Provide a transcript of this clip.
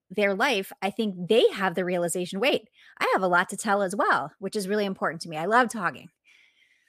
their life i think they have the realization wait i have a lot to tell as well which is really important to me i love talking